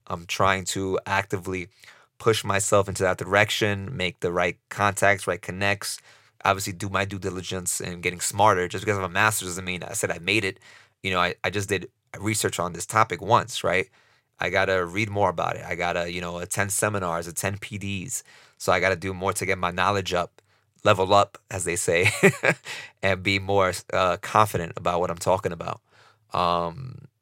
I'm trying to actively push myself into that direction make the right contacts right connects obviously do my due diligence and getting smarter just because i'm a master's doesn't mean i said i made it you know I, I just did research on this topic once right i gotta read more about it i gotta you know attend seminars attend pd's so i gotta do more to get my knowledge up level up as they say and be more uh, confident about what i'm talking about um